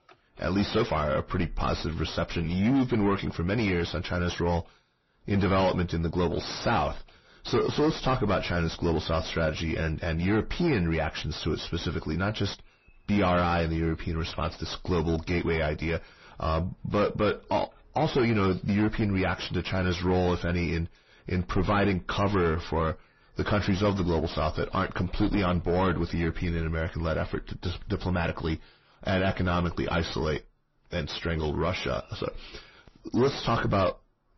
at least so far, a pretty positive reception. You've been working for many years on China's role in development in the global South, so so let's talk about China's global South strategy and, and European reactions to it specifically, not just. Bri and the European response, this global gateway idea, uh, but but also you know the European reaction to China's role, if any, in in providing cover for the countries of the global south that aren't completely on board with the European and American led effort to di- diplomatically and economically isolate and strangle Russia. So let's talk about